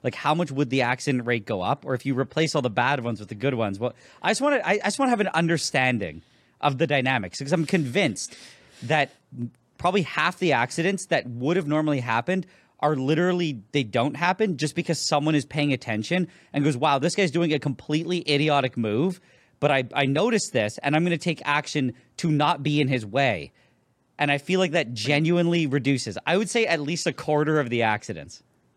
like how much would the accident rate go up or if you replace all the bad ones with the good ones well i just want to I, I just want to have an understanding of the dynamics because i'm convinced that probably half the accidents that would have normally happened are literally they don't happen just because someone is paying attention and goes wow this guy's doing a completely idiotic move but i i noticed this and i'm going to take action to not be in his way and i feel like that genuinely reduces i would say at least a quarter of the accidents